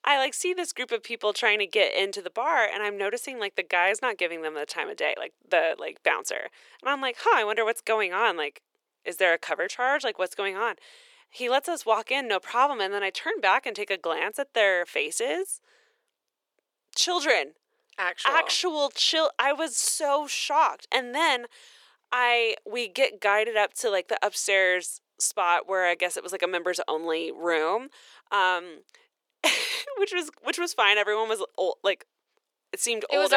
I, like, see this group of people trying to get into the bar, and I'm noticing, like, the guy's not giving them the time of day, like, the, like, bouncer. And I'm like, huh, I wonder what's going on. Like, is there a cover charge? Like, what's going on? He lets us walk in, no problem. And then I turn back and take a glance at their faces. Children. Actual. Actual chill I was so shocked. And then I, we get guided up to, like, the upstairs spot where I guess it was, like, a members-only room. Um... which was which was fine. everyone was old, like it seemed